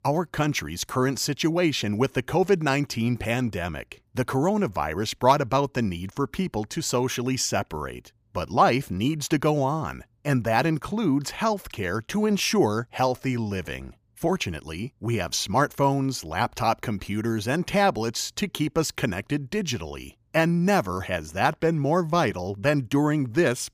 our country's current situation with the COVID 19 pandemic. The coronavirus brought about the need for people to socially separate, but life needs to go on, and that includes healthcare to ensure healthy living. Fortunately, we have smartphones, laptop computers, and tablets to keep us connected digitally. And never has that been more vital than during this